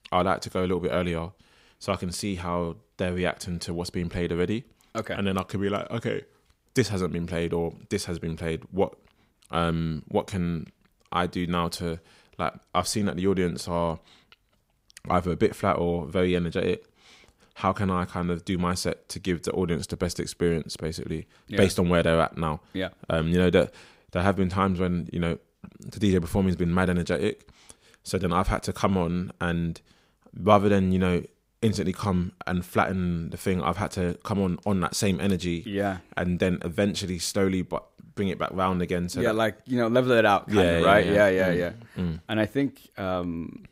I like to go a little bit earlier so I can see how they're reacting to what's being played already. Okay, and then I could be like, okay, this hasn't been played or this has been played. What? Um, what can I do now to like? I've seen that the audience are either a bit flat or very energetic. How can I kind of do my set to give the audience the best experience, basically, yeah. based on where they're at now? Yeah. Um. You know that there, there have been times when you know the DJ before me has been mad energetic. So then I've had to come on and rather than you know instantly come and flatten the thing, I've had to come on on that same energy. Yeah. And then eventually slowly, but bring it back round again so yeah that- like you know level it out kind yeah, of, right yeah yeah yeah, yeah, yeah. yeah, yeah. Mm. and i think um